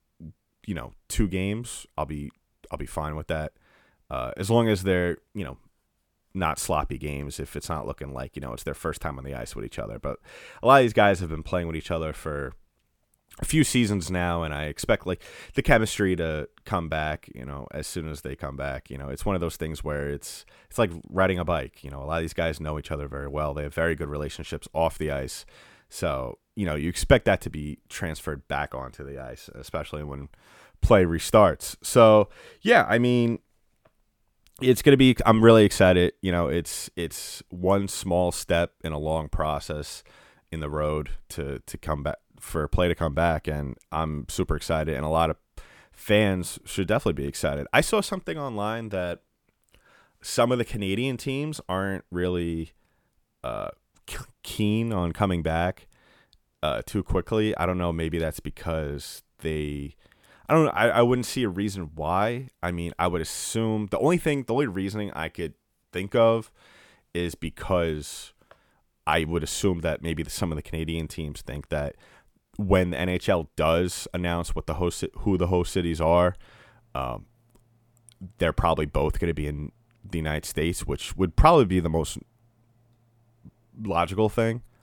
you know two games i'll be i'll be fine with that uh as long as they're you know not sloppy games if it's not looking like you know it's their first time on the ice with each other but a lot of these guys have been playing with each other for a few seasons now and i expect like the chemistry to come back, you know, as soon as they come back, you know. It's one of those things where it's it's like riding a bike, you know. A lot of these guys know each other very well. They have very good relationships off the ice. So, you know, you expect that to be transferred back onto the ice, especially when play restarts. So, yeah, i mean it's going to be i'm really excited. You know, it's it's one small step in a long process in the road to to come back for a play to come back, and I'm super excited. And a lot of fans should definitely be excited. I saw something online that some of the Canadian teams aren't really uh, keen on coming back uh, too quickly. I don't know. Maybe that's because they, I don't know. I, I wouldn't see a reason why. I mean, I would assume the only thing, the only reasoning I could think of is because I would assume that maybe the, some of the Canadian teams think that. When the NHL does announce what the host, who the host cities are, um, they're probably both going to be in the United States, which would probably be the most logical thing.